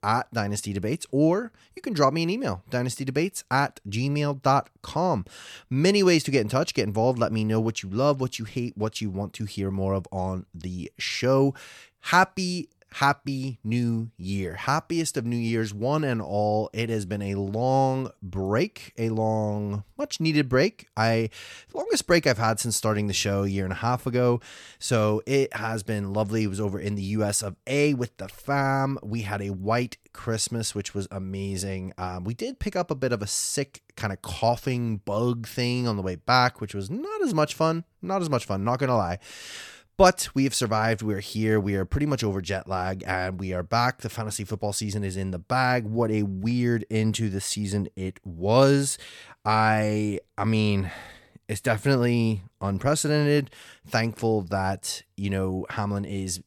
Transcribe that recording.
at Dynasty Debates, or you can drop me an email, dynastydebates at gmail.com. Many ways to get in touch, get involved, let me know what you love, what you hate, what you want to hear more of on the show. Happy happy new year happiest of new year's one and all it has been a long break a long much needed break i longest break i've had since starting the show a year and a half ago so it has been lovely it was over in the us of a with the fam we had a white christmas which was amazing um, we did pick up a bit of a sick kind of coughing bug thing on the way back which was not as much fun not as much fun not gonna lie but we've survived we're here we are pretty much over jet lag and we are back the fantasy football season is in the bag what a weird into the season it was i i mean it's definitely unprecedented thankful that you know hamlin is